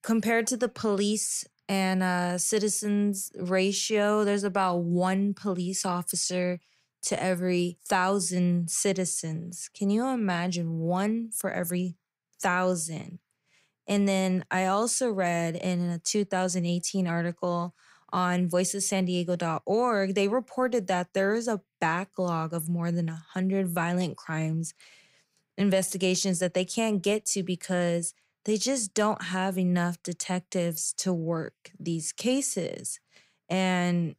compared to the police and uh, citizens ratio, there's about one police officer to every 1,000 citizens. Can you imagine one for every 1,000? And then I also read in a 2018 article on voicesandiego.org, they reported that there is a backlog of more than 100 violent crimes investigations that they can't get to because they just don't have enough detectives to work these cases. And